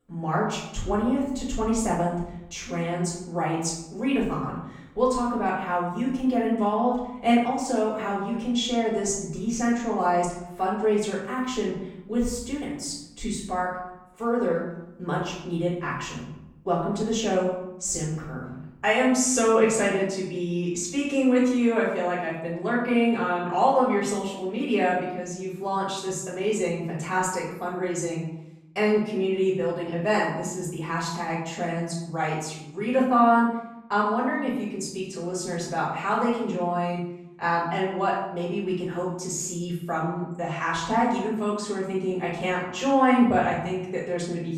March 20th to 27th Trans Rights Readathon. We'll talk about how you can get involved and also how you can share this decentralized fundraiser action with students to spark further much needed action. Welcome to the show. Sim Kern. I am so excited to be speaking with you. I feel like I've been lurking on all of your social media because you've launched this amazing, fantastic fundraising and community building event. This is the hashtag Trans Rights Readathon. I'm wondering if you can speak to listeners about how they can join um, and what maybe we can hope to see from the hashtag. Even folks who are thinking, I can't join, but I think that there's going to be